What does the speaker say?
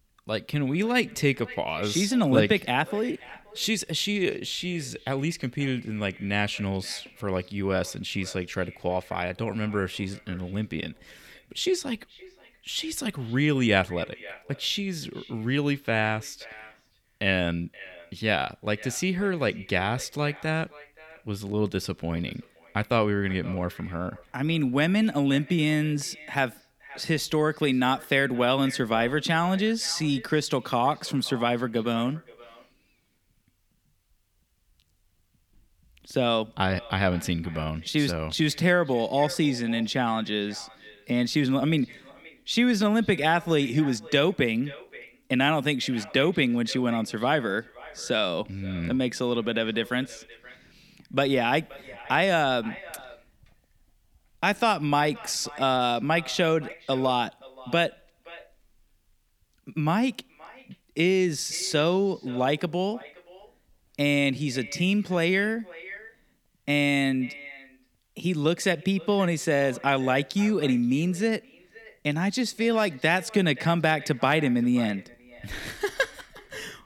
Like, can we, like, take a pause? She's an Olympic athlete? She's, she, she's at least competed in, like, nationals for, like, US, and she's, like, tried to qualify. I don't remember if she's an Olympian, but she's, like, she's, like, really athletic. Like, she's really fast. And yeah, like, to see her, like, gassed like that was a little disappointing. I thought we were going to get more from her. I mean, women Olympians have, historically not fared well in survivor challenges. See Crystal Cox from Survivor Gabon. So, I I haven't seen Gabon. She was so. she was terrible all season in challenges and she was I mean, she was an Olympic athlete who was doping, and I don't think she was doping when she went on Survivor, so mm. that makes a little bit of a difference. But yeah, I I um i thought mike's uh, mike showed a lot but mike is so likable and he's a team player and he looks at people and he says i like you and he means it and i just feel like that's gonna come back to bite him in the end